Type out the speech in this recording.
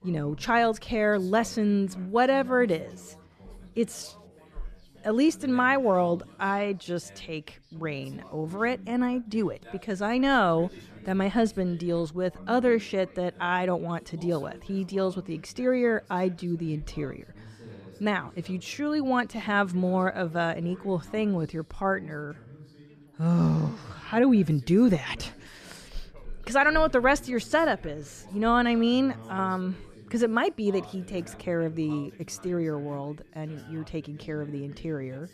you know, child care, lessons, whatever it is. It's at least in my world, I just take reign over it and I do it because I know that my husband deals with other shit that I don't want to deal with. He deals with the exterior, I do the interior. Now, if you truly want to have more of a, an equal thing with your partner, oh, how do we even do that? Because I don't know what the rest of your setup is. You know what I mean? Um,. Because it might be that he takes care of the exterior world and you're taking care of the interior.